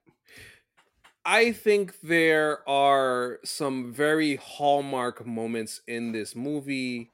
I think there are some very hallmark moments in this movie.